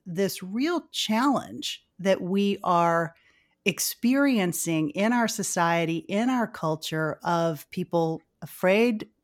this real challenge that we are experiencing in our society in our culture of people afraid